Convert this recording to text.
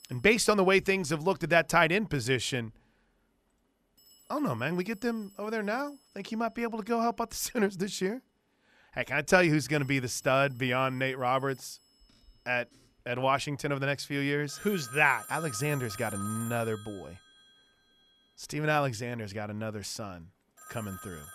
And based on the way things have looked at that tight end position, I don't know, man. We get them over there now. I think he might be able to go help out the Sooners this year. Hey, can I tell you who's going to be the stud beyond Nate Roberts at, at Washington over the next few years? Who's that? Alexander's got another boy. Steven Alexander's got another son coming through